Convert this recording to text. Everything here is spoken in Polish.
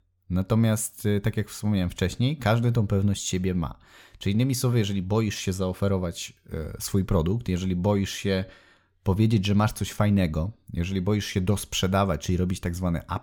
Natomiast tak jak wspomniałem wcześniej, każdy tą pewność siebie ma. Czyli innymi słowy, jeżeli boisz się zaoferować e, swój produkt, jeżeli boisz się powiedzieć, że masz coś fajnego, jeżeli boisz się dosprzedawać, czyli robić tak zwany